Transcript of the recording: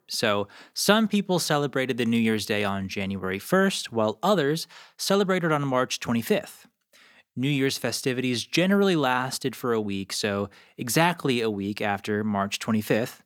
So some people celebrated the New Year's Day on January 1st, while others celebrated on March 25th. New Year's festivities generally lasted for a week, so exactly a week after March 25th,